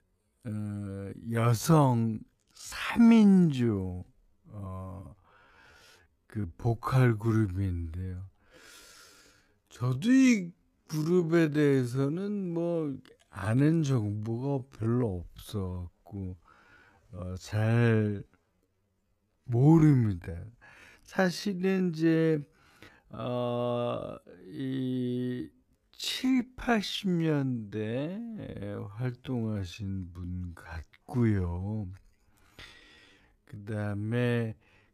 여성 3인조 어그 보컬 그룹인데요. 저도 이 그룹에 대해서는 뭐 아는 정보가 별로 없어 갖고 잘 모릅니다. 사실은 이제 어이 780년대 에 활동하신 분 같고요. 그다음에